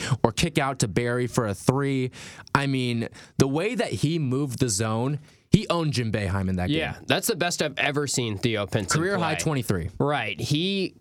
or kick out to Barry for a three. I mean, the way that he moved the zone, he owned Jim Bayheim in that game. Yeah, that's the best I've ever seen Theo Pinson career play. high 23. Right. He